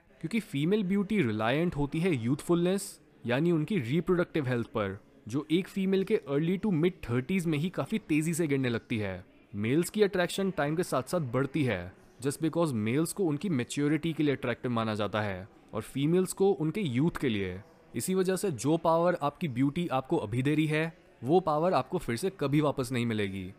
क्योंकि female beauty reliant होती है यूथफुलनेस यानी उनकी रिप्रोडक्टिव हेल्थ पर जो एक फीमेल के अर्ली टू मिड थर्टीज में ही काफी तेजी से गिरने लगती है मेल्स की अट्रैक्शन टाइम के साथ साथ बढ़ती है जस्ट बिकॉज मेल्स को उनकी मेच्योरिटी के लिए अट्रैक्टिव माना जाता है और फीमेल्स को उनके यूथ के लिए इसी वजह से जो पावर आपकी ब्यूटी आपको अभी दे रही है वो पावर आपको फिर से कभी वापस नहीं मिलेगी